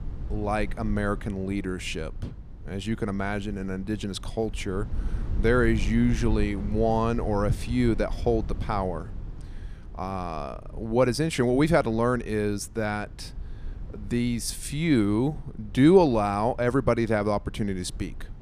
like american leadership as you can imagine in an indigenous culture there is usually one or a few that hold the power uh, what is interesting what we've had to learn is that these few do allow everybody to have the opportunity to speak